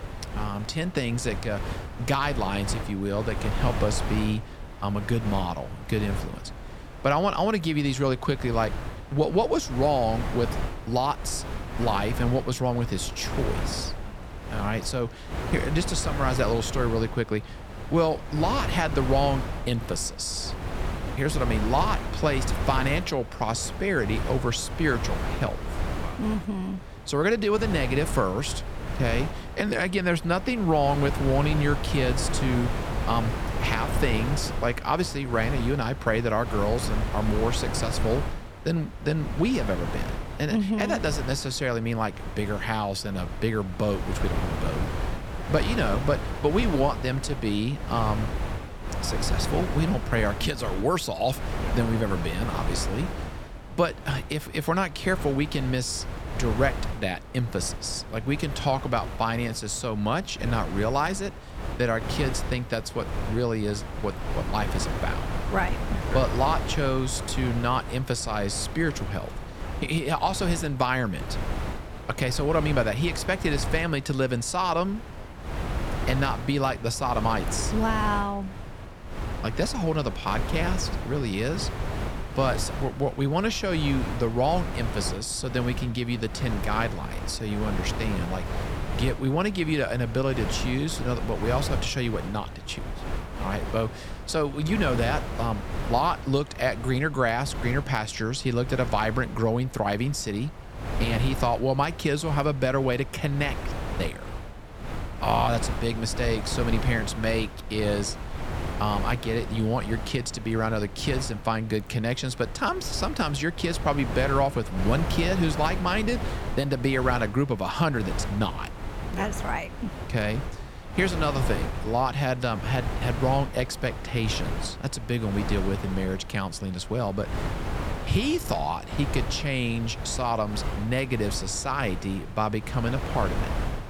um, ten things that uh, guidelines, if you will, that can help us be um, a good model, a good influence. But I want I want to give you these really quickly. Like what what was wrong with Lot's life, and what was wrong with his choice? All right, so. Here, just to summarize that little story really quickly. Well, Lot had the wrong emphasis. Here's what I mean. Lot placed financial prosperity over spiritual health. Wow. Mm-hmm. So we're going to deal with the negative first, okay? And again, there's nothing wrong with wanting your kids to um, have things. Like, obviously, Raina, you and I pray that our girls and are more successful than than we have ever been. And, mm-hmm. and that doesn't necessarily mean, like, a bigger house and a bigger boat, which we don't have a boat. Mm-hmm. But you know, but but we want them to be um, successful. We don't pray our kids are worse off yeah. than we've ever been. Obviously, but if if we're not careful, we can misdirect that emphasis. Like we can talk about finances so much and not realize it that our kids think that's what really is what what life is about. Yeah. Right. Sure. But Lot chose to not emphasize spiritual health. He, he, also, his environment. Okay. So what do I mean by that? He expected his family to live in Sodom. And not be like the Sodomites. Wow. Like, that's a whole nother podcast. It really is. But we want to show you the wrong emphasis so then we can give you the 10 guidelines so you understand. Like, get we want to give you an ability to choose, but we also have to show you what not to choose. All right. Bo? So, you know that um, Lot looked at greener grass, greener pastures. He looked at a vibrant, growing, thriving city. And he thought, well, my kids will have a better way to connect there. Oh, that's a big mistake. So many parents make is, um, I get it. You want your kids to be around other kids and find good connections, but times sometimes your kids probably better off with one kid who's like minded than to be around a group of a hundred that's not. Yeah. That's right. Okay. Here's another thing. Lot had um, had had wrong expectations. That's a big one we deal with in marriage counseling as well. But he thought he could change Sodom's negative society by becoming a part of it